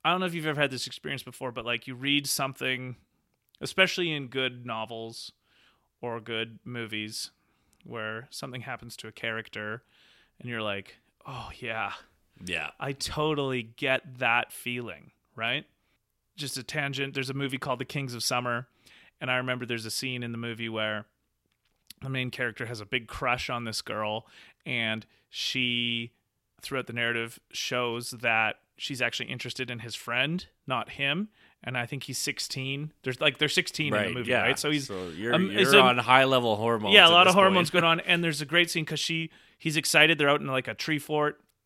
I don't know if you've ever had this experience before, but like you read something, especially in good novels or good movies where something happens to a character and you're like, oh, yeah. Yeah. I totally get that feeling, right? Just a tangent. There's a movie called The Kings of Summer. And I remember there's a scene in the movie where. The main character has a big crush on this girl, and she, throughout the narrative, shows that she's actually interested in his friend, not him. And I think he's 16. There's like, they're 16 right, in the movie, yeah. right? So he's so you're, um, you're so, on high level hormones. Yeah, at a lot this of hormones point. going on. And there's a great scene because he's excited. they're out in like a tree fort,